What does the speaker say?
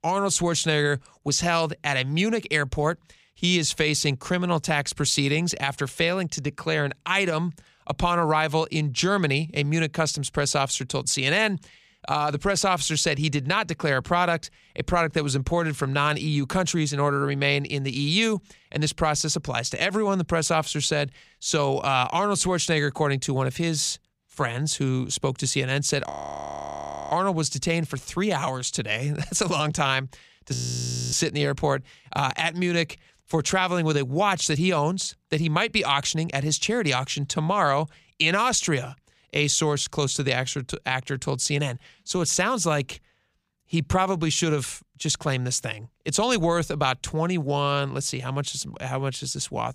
Arnold Schwarzenegger was held at a Munich airport. He is facing criminal tax proceedings after failing to declare an item. Upon arrival in Germany, a Munich customs press officer told CNN. Uh, the press officer said he did not declare a product, a product that was imported from non EU countries in order to remain in the EU. And this process applies to everyone, the press officer said. So uh, Arnold Schwarzenegger, according to one of his friends who spoke to CNN, said Arnold was detained for three hours today. That's a long time to sit in the airport uh, at Munich for traveling with a watch that he owns that he might be auctioning at his charity auction tomorrow in Austria. A source close to the actor told CNN. So it sounds like he probably should have just claimed this thing. It's only worth about twenty-one. Let's see how much is, how much is this